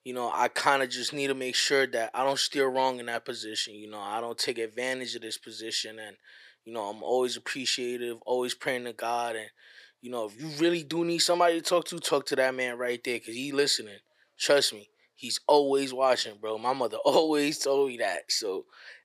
you know, I kinda just need to make sure that I don't steer wrong in that position, you know, I don't take advantage of this position and you know I'm always appreciative, always praying to God, and you know if you really do need somebody to talk to, talk to that man right there because he's listening. Trust me, he's always watching, bro. My mother always told me that, so,